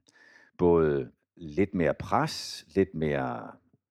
øh, både lidt mere pres, lidt mere